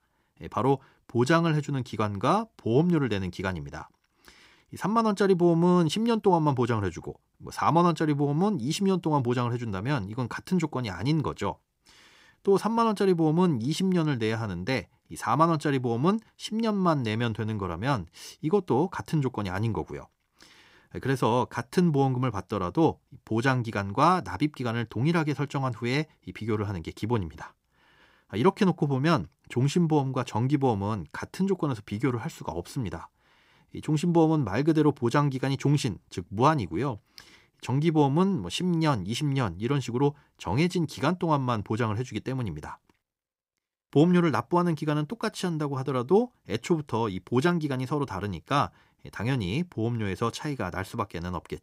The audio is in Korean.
바로 보장을 해주는 기관과 보험료를 내는 기간입니다. 이 3만 원짜리 보험은 10년 동안만 보장을 해주고 4만 원짜리 보험은 20년 동안 보장을 해준다면 이건 같은 조건이 아닌 거죠. 또 3만 원짜리 보험은 20년을 내야 하는데 이 4만 원짜리 보험은 10년만 내면 되는 거라면 이것도 같은 조건이 아닌 거고요. 그래서 같은 보험금을 받더라도 보장 기간과 납입 기간을 동일하게 설정한 후에 비교를 하는 게 기본입니다. 이렇게 놓고 보면 종신 보험과 정기 보험은 같은 조건에서 비교를 할 수가 없습니다. 종신 보험은 말 그대로 보장 기간이 종신, 즉 무한이고요. 정기보험은 뭐 10년, 20년, 이런 식으로 정해진 기간 동안만 보장을 해주기 때문입니다. 보험료를 납부하는 기간은 똑같이 한다고 하더라도 애초부터 이 보장기간이 서로 다르니까 당연히 보험료에서 차이가 날 수밖에